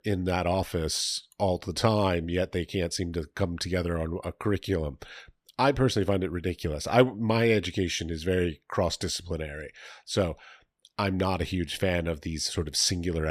in that office all the time yet they can't seem to come together on a curriculum i personally find it ridiculous i my education is very cross disciplinary so i'm not a huge fan of these sort of singular